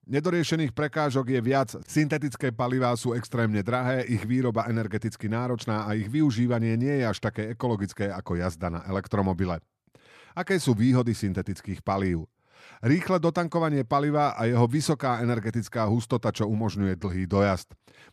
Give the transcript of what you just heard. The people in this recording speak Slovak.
Nedoriešených prekážok je viac. Syntetické palivá sú extrémne drahé, ich výroba energeticky náročná a ich využívanie nie je až také ekologické ako jazda na elektromobile. Aké sú výhody syntetických palív? Rýchle dotankovanie paliva a jeho vysoká energetická hustota, čo umožňuje dlhý dojazd.